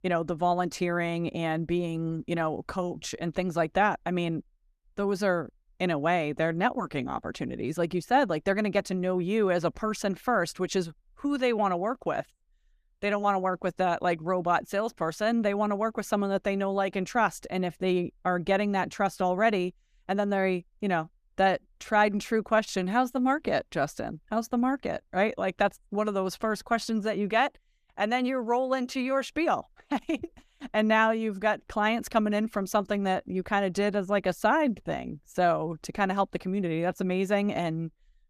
you know, the volunteering and being, you know, coach and things like that. I mean, those are in a way, they're networking opportunities. Like you said, like they're going to get to know you as a person first, which is who they want to work with. They don't want to work with that like robot salesperson. They want to work with someone that they know, like, and trust. And if they are getting that trust already, and then they, you know, that tried and true question, how's the market, Justin? How's the market? Right. Like that's one of those first questions that you get. And then you roll into your spiel. Right? and now you've got clients coming in from something that you kind of did as like a side thing. So to kind of help the community, that's amazing. And,